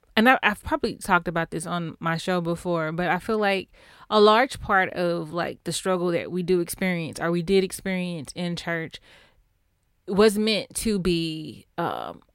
and I, i've probably talked about this on my show before but i feel like a large part of like the struggle that we do experience or we did experience in church was meant to be